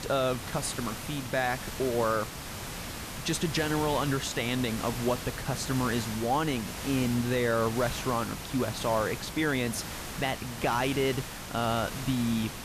of customer feedback or just a general understanding of what the customer is wanting in their restaurant or QSR experience that guided uh, the